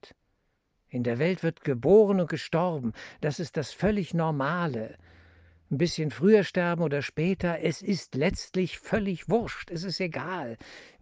In der Welt wird geboren und gestorben. Das ist das völlig Normale. Ein bisschen früher sterben oder später. Es ist letztlich völlig wurscht. Es ist egal.